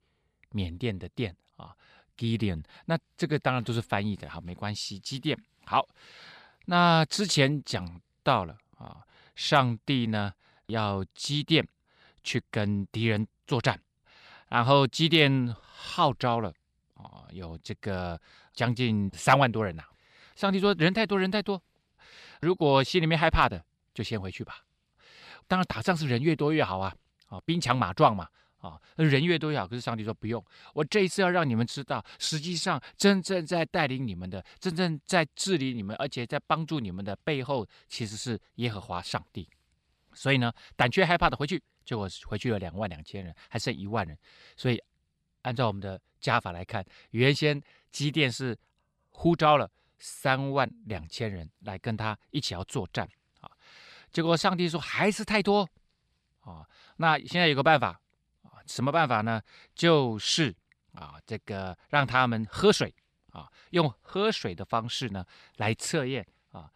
，缅甸的甸啊，Gideon。那这个当然都是翻译的，哈，没关系。基甸，好。那之前讲到了啊，上帝呢要基电去跟敌人作战，然后基电号召了啊，有这个将近三万多人呐、啊。上帝说人太多，人太多，如果心里面害怕的，就先回去吧。当然，打仗是人越多越好啊，啊，兵强马壮嘛，啊，人越多越好。可是上帝说不用，我这一次要让你们知道，实际上真正在带领你们的，真正在治理你们，而且在帮助你们的背后，其实是耶和华上帝。所以呢，胆怯害怕的回去，结果回去了两万两千人，还剩一万人。所以按照我们的加法来看，原先基电是呼召了三万两千人来跟他一起要作战。结果上帝说还是太多，啊，那现在有个办法，啊，什么办法呢？就是啊，这个让他们喝水，啊，用喝水的方式呢来测验，啊